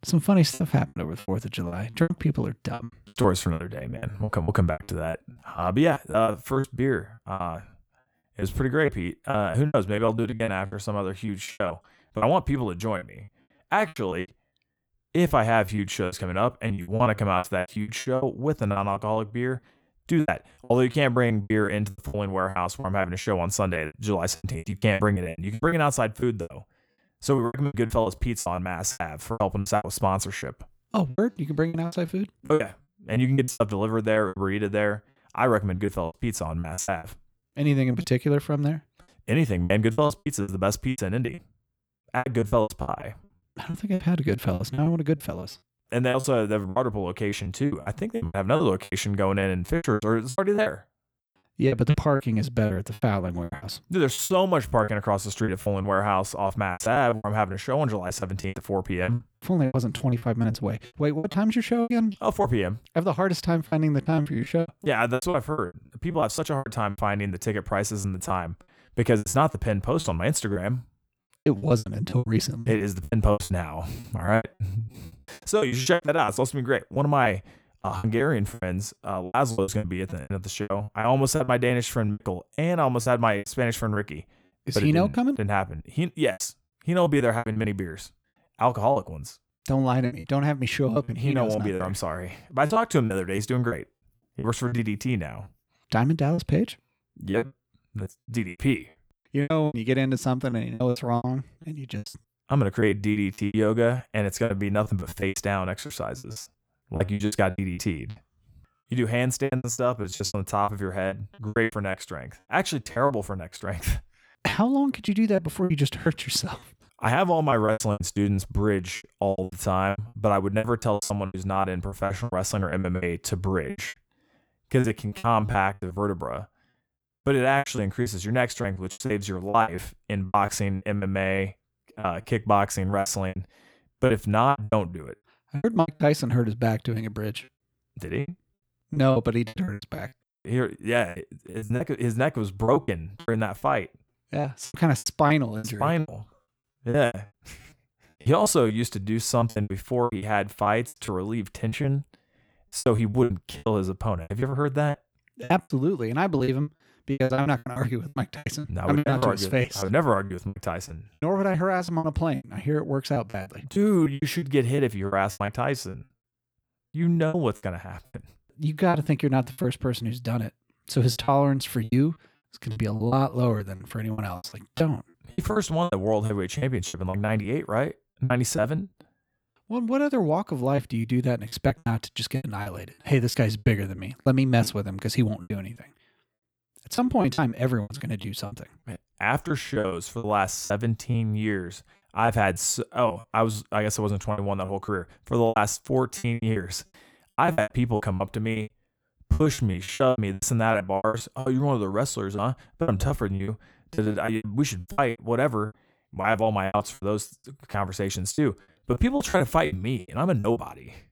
Some funny stuff happened over the Fourth of July. Drunk people are dumb. Stories for another day, man. We'll come. We'll come back to that. Uh, but yeah, uh, first beer. Uh, it was pretty great, Pete. Uh, who knows? Maybe I'll do it again after some other huge show. But I want people to join me. Actually. If I have huge shows coming up and you want to come out to that huge show with a non-alcoholic beer, do that. Although you can't bring beer into the Foley warehouse where I'm having a show on Sunday, July 17th. You can't bring it in. You can bring in outside food though. So we recommend Goodfellas Pizza on Mass Ave for helping us out with sponsorship. Oh word? You can bring in outside food? Oh yeah. And you can get stuff delivered there, Uber it there. I recommend Goodfellas Pizza on Mass Ave. Anything in particular from there? Anything, man. Goodfellas Pizza is the best pizza in Indy. Add Goodfellas Pie. I don't think I've had a Goodfellas. Now I want a Goodfellas. And they also have, they have a Roderpal location, too. I think they might have another location going in in Fisher's, or it's already there. Yeah, but the parking is better at the Fowling Warehouse. Dude, there's so much parking across the street at Fowling Warehouse off Mass Ave where I'm having a show on July 17th at 4 p.m. If only it wasn't 25 minutes away. Wait, what time's your show again? Oh, 4 p.m. I have the hardest time finding the time for your show. Yeah, that's what I've heard. People have such a hard time finding the ticket prices and the time because it's not the pinned post on my Instagram. It wasn't until recently. It is the pen post now. All right. so you should check that out. It's also been great. One of my uh, Hungarian friends, uh, Laszlo is going to be at the end of the show. I almost had my Danish friend Mikkel and I almost had my Spanish friend Ricky. But is Hino didn't, coming? Didn't happen. He, yes. Hino will be there having many beers, alcoholic ones. Don't lie to me. Don't have me show up and Hino's Hino won't be not there. there. I'm sorry. But I talked to him the other day. He's doing great. He works for DDT now. Diamond Dallas Page? Yep. That's DDP. You know, when you get into something and you know it's wrong and you just. I'm going to create DDT yoga and it's going to be nothing but face down exercises, like you just got DDT'd. You do handstands and stuff, but it's just on the top of your head. Great for neck strength. Actually, terrible for neck strength. How long could you do that before you just hurt yourself? I have all my wrestling students bridge all the time, but I would never tell someone who's not in professional wrestling or MMA to bridge because it can compact a vertebra. But it actually increases your neck strength, which saves your life in boxing, MMA, uh, kickboxing, wrestling. But if not, don't do it. I heard Mike Tyson hurt his back doing a bridge. Did he? No, but he did hurt his back. Here yeah, his neck his neck was broken during that fight. Yeah, some kind of spinal injury. Spinal. Yeah. he also used to do something before he had fights to relieve tension so he wouldn't kill his opponent. Have you ever heard that? Absolutely. And I believe him. Because I'm not going to argue with Mike Tyson. No, I, I mean, never not to argue, his face. I would never argue with Mike Tyson. Nor would I harass him on a plane. I hear it works out badly. Dude, you should get hit if you harass Mike Tyson. You know what's going to happen. You got to think you're not the first person who's done it. So his tolerance for you is going to be a lot lower than for anyone else. Like, don't. He first won the world heavyweight championship in like '98, right? '97. Well, what other walk of life do you do that and expect not to just get annihilated? Hey, this guy's bigger than me. Let me mess with him because he won't do anything at some point in time everyone's going to do something right. after shows for the last 17 years i've had so, oh i was I guess i wasn't 21 that whole career for the last 14 years i've had people come up to me push me shove me this and that at bars oh you're one of the wrestlers huh but i'm tougher than you we should fight whatever i have all my outs for those conversations too but people try to fight me and i'm a nobody